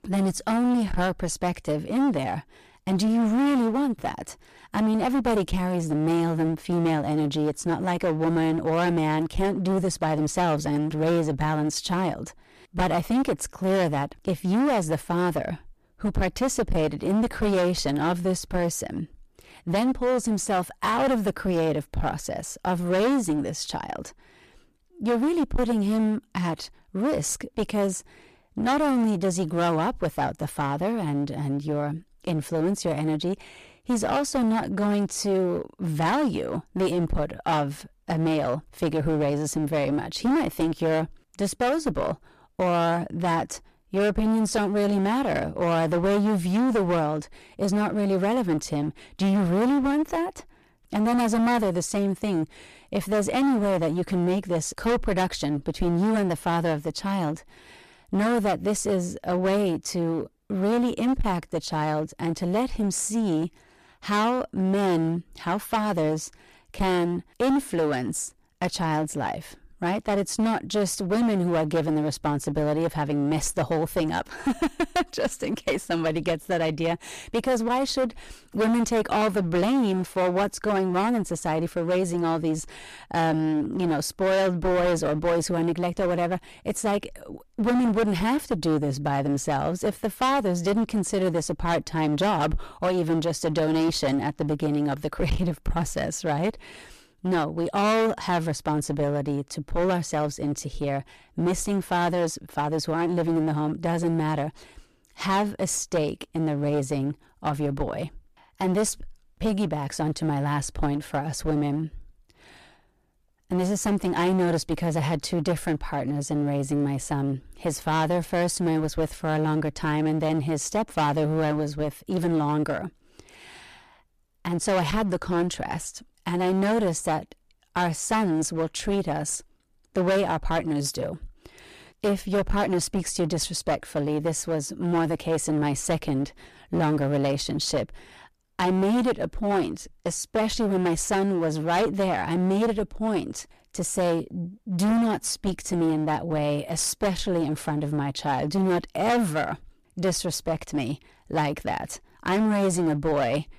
then it's only her perspective in there and do you really want that. i mean everybody carries the male and female energy it's not like a woman or a man can't do this by themselves and raise a balanced child but i think it's clear that if you as the father who participated in the creation of this person then pulls himself out of the creative process of raising this child you're really putting him at risk because not only does he grow up without the father and and your influence your energy he's also not going to value the input of a male figure who raises him very much he might think you're disposable or that your opinions don't really matter, or the way you view the world is not really relevant to him. Do you really want that? And then, as a mother, the same thing. If there's any way that you can make this co production between you and the father of the child, know that this is a way to really impact the child and to let him see how men, how fathers can influence a child's life. Right, that it's not just women who are given the responsibility of having messed the whole thing up. just in case somebody gets that idea, because why should women take all the blame for what's going wrong in society for raising all these, um, you know, spoiled boys or boys who are neglected or whatever? It's like women wouldn't have to do this by themselves if the fathers didn't consider this a part-time job or even just a donation at the beginning of the creative process, right? No, we all have responsibility to pull ourselves into here. Missing fathers, fathers who aren't living in the home, doesn't matter. Have a stake in the raising of your boy. And this piggybacks onto my last point for us women. And this is something I noticed because I had two different partners in raising my son his father, first, whom I was with for a longer time, and then his stepfather, who I was with even longer. And so I had the contrast. And I noticed that our sons will treat us the way our partners do. If your partner speaks to you disrespectfully, this was more the case in my second longer relationship. I made it a point, especially when my son was right there, I made it a point to say, Do not speak to me in that way, especially in front of my child. Do not ever disrespect me like that. I'm raising a boy,